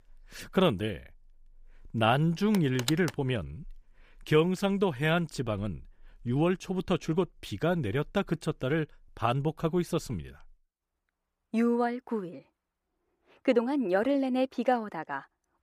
그런데 난중일기를 보면 경상도 해안지방은 6월 초부터 줄곧 비가 내렸다 그쳤다를 반복하고 있었습니다. 6월 9일 그동안 열흘 내내 비가 오다가